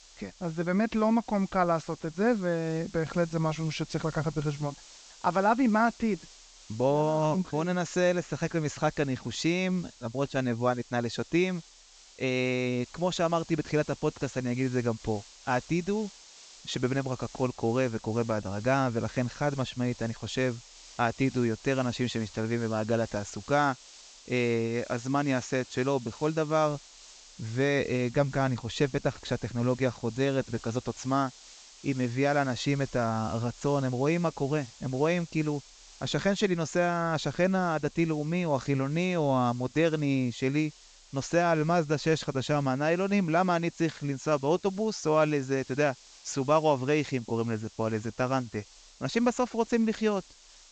כן. אז זה באמת לא מקום קל לעשות את זה, ובה אבל אבי, מה העתיד? בואו okay. בוא ננסה לשחק במשחק הניחושים, למרות שהנבואה ניתנה לשוטים. אה, כמו שאמרתי בתחילת הפודקאסט, אני אגיד את זה גם פה. העתיד הוא שבבני ברק הכל קורה וקורה בהדרגה, ולכן חד משמעית, אני חושב, העתיד הוא יותר אנשים שמשתלבים במעגל התעסוקה. אה, הזמן יעשה את שלו בכל דבר, וגם אה, כאן אני חושב, בטח, כשהטכנולוגיה חודרת בכזאת עוצמה, היא מביאה לאנשים את הרצון, הם רואים מה קורה, הם רואים כאילו, השכן שלי נוסע, השכן הדתי-לאומי או החילוני או המודרני שלי, נוסע על מזדה 6 חדשה מהניילונים, לא למה אני צריך לנסוע באוטובוס, או על איזה, אתה יודע, סובארו אברייכים קוראים לזה פה, על איזה טרנטה. אנשים בסוף רוצים לחיות,